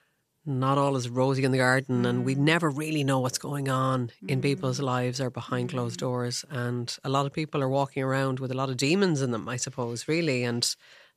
not all is rosy in the garden, and we never really know what's going on in people's lives or behind closed doors. And a lot of people are walking around with a lot of demons in them, I suppose, really. And